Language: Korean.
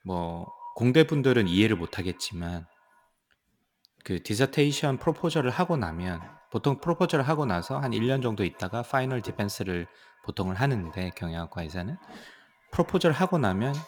뭐, 공대 분들은 이해를 못 하겠지만, 그 디서테이션 프로포저를 하고 나면, 보통 프로포절 하고 나서 한1년 정도 있다가 파이널 디펜스를 보통을 하는데 경영학과에서는 프로포절 하고 나면